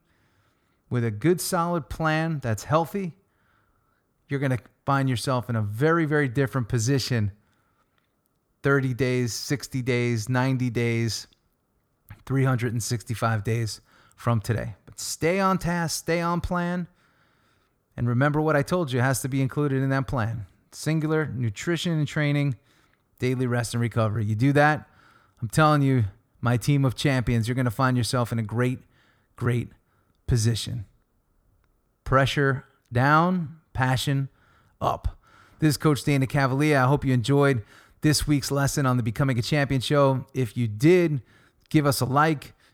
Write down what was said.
with a good solid plan that's healthy, you're going to find yourself in a very, very different position 30 days, 60 days, 90 days, 365 days from today. But stay on task, stay on plan, and remember what I told you has to be included in that plan. Singular nutrition and training. Daily rest and recovery. You do that, I'm telling you, my team of champions, you're going to find yourself in a great, great position. Pressure down, passion up. This is Coach Dana Cavalier. I hope you enjoyed this week's lesson on the Becoming a Champion show. If you did, give us a like,